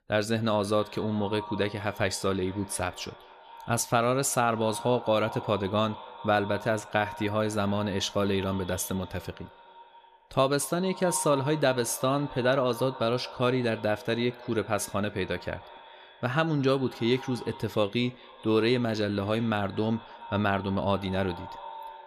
در ذهن آزاد که اون موقع کودک 7 ساله ای بود ثبت شد. از فرار سربازها و قارت پادگان و البته از قهدی های زمان اشغال ایران به دست متفقین تابستان یکی از سالهای دبستان پدر آزاد براش کاری در دفتر یک کوره پسخانه پیدا کرد و همونجا بود که یک روز اتفاقی دوره مجله های مردم و مردم عادینه رو دید